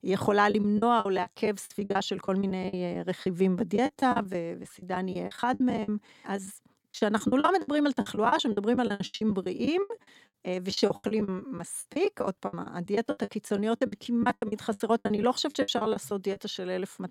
היא יכולה למנוע או לעכב ספיגה של כל מיני אה, רכיבים בדיאטה, ו, וסידן יהיה אחד מהם. אז כשאנחנו לא מדברים על תחלואה, כשמדברים על אנשים בריאים, ושאוכלים מספיק, עוד פעם, הדיאטות הקיצוניות הן כמעט תמיד חסרות, אני לא חושבת שאפשר לעשות דיאטה של